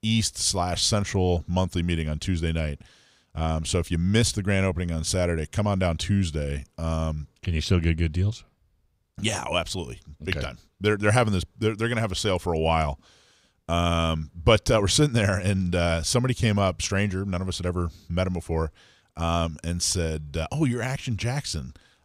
East slash Central monthly meeting on Tuesday night. Um, so if you missed the grand opening on Saturday, come on down Tuesday. Um, Can you still get good deals? Yeah, oh, absolutely, big okay. time. They're, they're having this. They're they're going to have a sale for a while. Um, but uh, we're sitting there, and uh, somebody came up, stranger. None of us had ever met him before. Um, and said, uh, "Oh, you're Action Jackson.